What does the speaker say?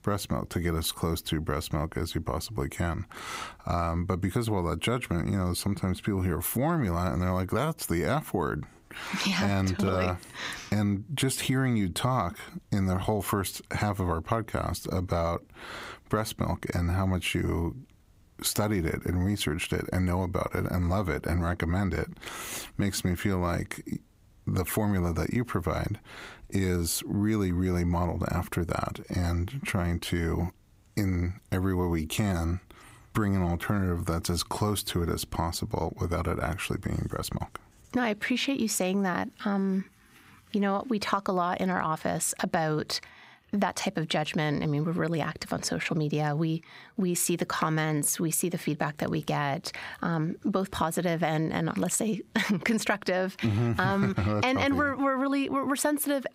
breast milk to get as close to breast milk as you possibly can. Um, but because of all that judgment, you know, sometimes people hear formula and they're like, that's the F word. Yeah, and, totally. uh, and just hearing you talk in the whole first half of our podcast about breast milk and how much you studied it and researched it and know about it and love it and recommend it makes me feel like the formula that you provide is really really modeled after that and trying to in every way we can bring an alternative that's as close to it as possible without it actually being breast milk no i appreciate you saying that um, you know we talk a lot in our office about that type of judgment i mean we're really active on social media we we see the comments. We see the feedback that we get, um, both positive and, and let's say, constructive. Um, and funny. and we're we're really we're, we're sensitive